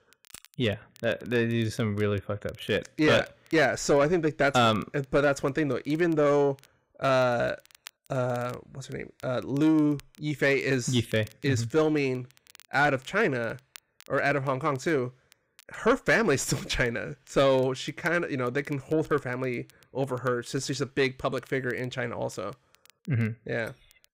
Yeah, that, they do some really fucked up shit. Yeah. But- yeah so i think that that's um, but that's one thing though even though uh uh what's her name uh lu yifei is yifei. is mm-hmm. filming out of china or out of hong kong too her family's still in china so she kind of you know they can hold her family over her since she's a big public figure in china also mm-hmm. yeah